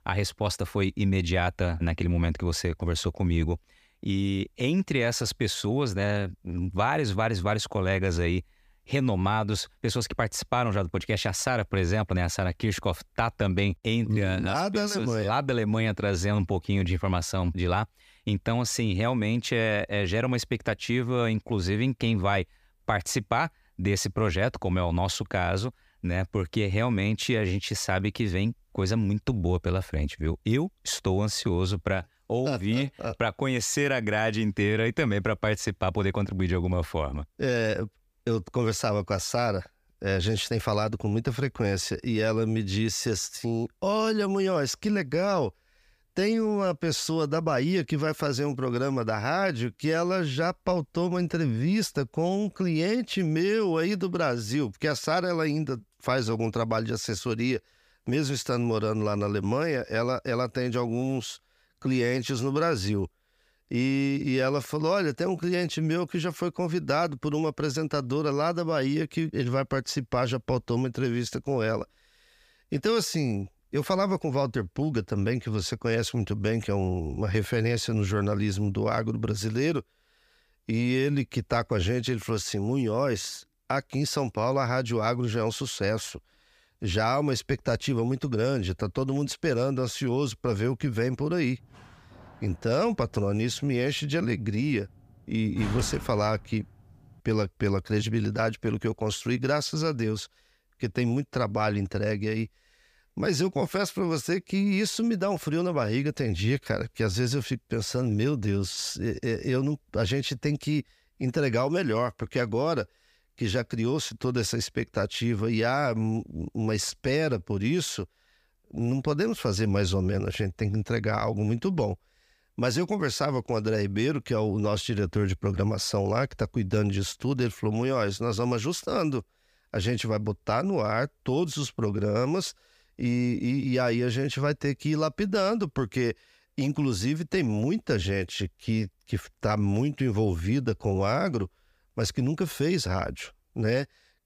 a resposta foi imediata naquele momento que você conversou comigo e entre essas pessoas né vários vários vários colegas aí renomados pessoas que participaram já do podcast a Sara por exemplo né a Sara Kirchhoff tá também entre lá, as pessoas, da lá da Alemanha trazendo um pouquinho de informação de lá então assim realmente é, é, gera uma expectativa inclusive em quem vai participar desse projeto como é o nosso caso, né? Porque realmente a gente sabe que vem coisa muito boa pela frente, viu? Eu estou ansioso para ouvir, ah, ah, ah. para conhecer a grade inteira e também para participar, poder contribuir de alguma forma. É, eu conversava com a Sara, é, a gente tem falado com muita frequência, e ela me disse assim: Olha, Munhoz, que legal! Tem uma pessoa da Bahia que vai fazer um programa da rádio que ela já pautou uma entrevista com um cliente meu aí do Brasil, porque a Sara ela ainda faz algum trabalho de assessoria, mesmo estando morando lá na Alemanha, ela, ela atende alguns clientes no Brasil. E, e ela falou, olha, tem um cliente meu que já foi convidado por uma apresentadora lá da Bahia que ele vai participar, já pautou uma entrevista com ela. Então, assim, eu falava com o Walter Puga também, que você conhece muito bem, que é um, uma referência no jornalismo do agro brasileiro, e ele que está com a gente, ele falou assim, Munhoz... Aqui em São Paulo, a Rádio Agro já é um sucesso. Já há uma expectativa muito grande, está todo mundo esperando, ansioso para ver o que vem por aí. Então, patrônio, isso me enche de alegria. E, e você falar que pela, pela credibilidade, pelo que eu construí, graças a Deus, porque tem muito trabalho entregue aí. Mas eu confesso para você que isso me dá um frio na barriga, tem dia, cara, que às vezes eu fico pensando: meu Deus, eu, eu não, a gente tem que entregar o melhor, porque agora. Que já criou-se toda essa expectativa e há uma espera por isso, não podemos fazer mais ou menos, a gente tem que entregar algo muito bom. Mas eu conversava com o André Ribeiro, que é o nosso diretor de programação lá, que está cuidando disso tudo. E ele falou, Munhoz, nós vamos ajustando. A gente vai botar no ar todos os programas e, e, e aí a gente vai ter que ir lapidando, porque inclusive tem muita gente que está que muito envolvida com o agro mas que nunca fez rádio, né?